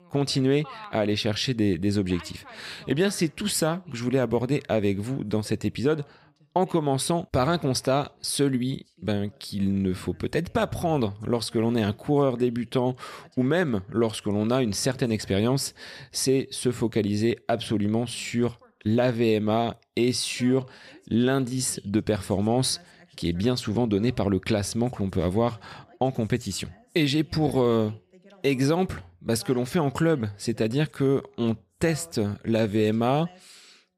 continuer à aller chercher des, des objectifs. Eh bien c'est tout ça que je voulais aborder avec vous dans cet épisode en commençant par un constat, celui... Ben, qu'il ne faut peut-être pas prendre lorsque l'on est un coureur débutant ou même lorsque l'on a une certaine expérience, c'est se focaliser absolument sur la VMA et sur l'indice de performance qui est bien souvent donné par le classement que l'on peut avoir en compétition. Et j'ai pour euh, exemple ben ce que l'on fait en club, c'est-à-dire que on teste la VMA